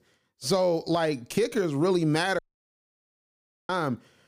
So, like, kickers really matter, time,